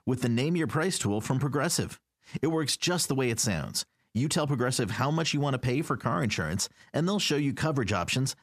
with the name your price tool from progressive it works just the way it sounds you tell Progressive how much you want to pay for car insurance, and they'll show you coverage options